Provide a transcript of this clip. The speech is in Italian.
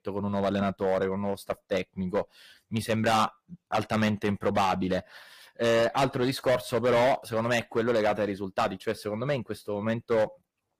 con un nuovo allenatore, con un nuovo staff tecnico. Mi sembra altamente improbabile. Eh, altro discorso però, secondo me, è quello legato ai risultati. Cioè, secondo me, in questo momento